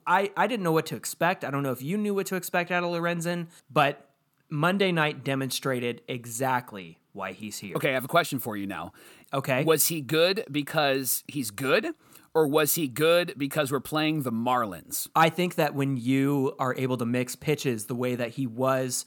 i i didn't know what to expect i don't know if you knew what to expect out of lorenzen but monday night demonstrated exactly why he's here okay i have a question for you now okay was he good because he's good or was he good because we're playing the marlins i think that when you are able to mix pitches the way that he was